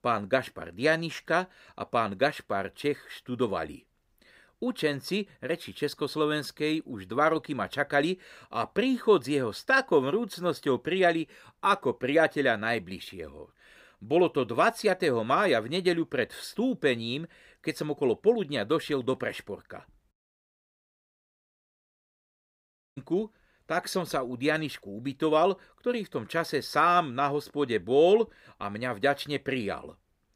pán Gašpar Dianiška a pán Gašpar Čech študovali. Učenci reči Československej už dva roky ma čakali a príchod z jeho s takou rúcnosťou prijali ako priateľa najbližšieho. Bolo to 20. mája v nedeľu pred vstúpením, keď som okolo poludnia došiel do Prešporka. Pezinku, tak som sa u Dianyšku ubytoval, ktorý v tom čase sám na hospode bol a mňa vďačne prijal